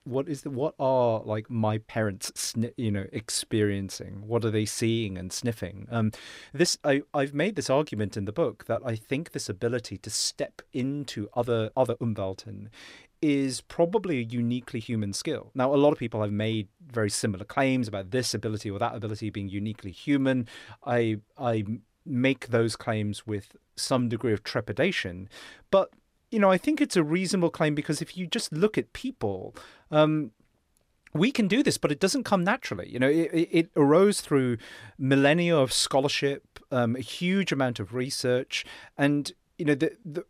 what is the, what are like my parents you know experiencing what are they seeing and sniffing um this I, i've made this argument in the book that i think this ability to step into other other umwelten is probably a uniquely human skill now a lot of people have made very similar claims about this ability or that ability being uniquely human i i make those claims with some degree of trepidation but you know, I think it's a reasonable claim because if you just look at people, um, we can do this, but it doesn't come naturally. You know, it, it arose through millennia of scholarship, um, a huge amount of research, and you know the,